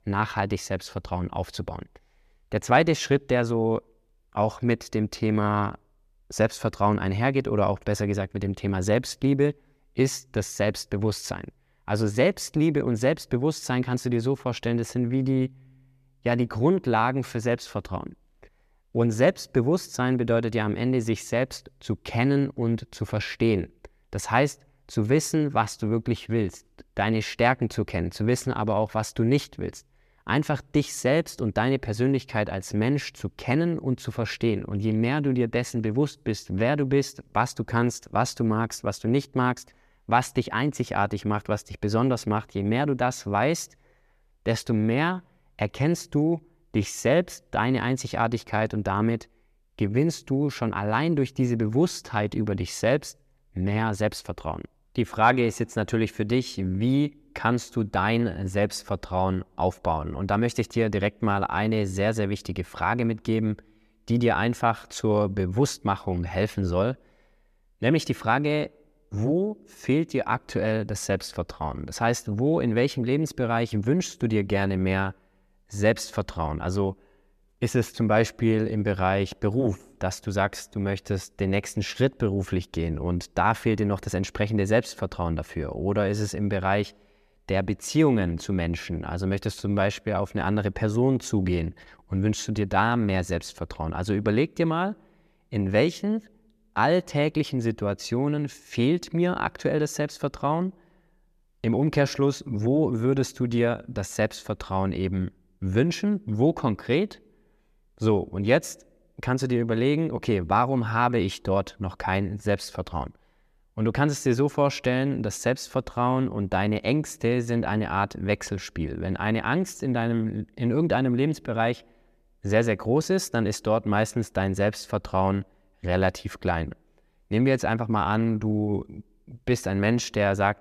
nachhaltig Selbstvertrauen aufzubauen. Der zweite Schritt, der so auch mit dem Thema... Selbstvertrauen einhergeht oder auch besser gesagt mit dem Thema Selbstliebe ist das Selbstbewusstsein. Also Selbstliebe und Selbstbewusstsein kannst du dir so vorstellen, das sind wie die, ja, die Grundlagen für Selbstvertrauen. Und Selbstbewusstsein bedeutet ja am Ende, sich selbst zu kennen und zu verstehen. Das heißt, zu wissen, was du wirklich willst, deine Stärken zu kennen, zu wissen aber auch, was du nicht willst einfach dich selbst und deine Persönlichkeit als Mensch zu kennen und zu verstehen. Und je mehr du dir dessen bewusst bist, wer du bist, was du kannst, was du magst, was du nicht magst, was dich einzigartig macht, was dich besonders macht, je mehr du das weißt, desto mehr erkennst du dich selbst, deine Einzigartigkeit und damit gewinnst du schon allein durch diese Bewusstheit über dich selbst mehr Selbstvertrauen. Die Frage ist jetzt natürlich für dich, wie... Kannst du dein Selbstvertrauen aufbauen? Und da möchte ich dir direkt mal eine sehr, sehr wichtige Frage mitgeben, die dir einfach zur Bewusstmachung helfen soll. Nämlich die Frage, wo fehlt dir aktuell das Selbstvertrauen? Das heißt, wo, in welchem Lebensbereich wünschst du dir gerne mehr Selbstvertrauen? Also ist es zum Beispiel im Bereich Beruf, dass du sagst, du möchtest den nächsten Schritt beruflich gehen und da fehlt dir noch das entsprechende Selbstvertrauen dafür? Oder ist es im Bereich der Beziehungen zu Menschen. Also möchtest du zum Beispiel auf eine andere Person zugehen und wünschst du dir da mehr Selbstvertrauen? Also überleg dir mal, in welchen alltäglichen Situationen fehlt mir aktuell das Selbstvertrauen? Im Umkehrschluss, wo würdest du dir das Selbstvertrauen eben wünschen? Wo konkret? So, und jetzt kannst du dir überlegen, okay, warum habe ich dort noch kein Selbstvertrauen? Und du kannst es dir so vorstellen, dass Selbstvertrauen und deine Ängste sind eine Art Wechselspiel. Wenn eine Angst in, deinem, in irgendeinem Lebensbereich sehr, sehr groß ist, dann ist dort meistens dein Selbstvertrauen relativ klein. Nehmen wir jetzt einfach mal an, du bist ein Mensch, der